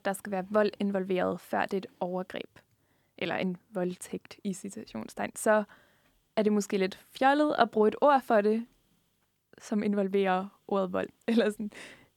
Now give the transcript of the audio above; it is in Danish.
der skal være vold involveret, før det er et overgreb, eller en voldtægt i situationen, så... Er det måske lidt fjollet at bruge et ord for det, som involverer ordet vold? Eller sådan?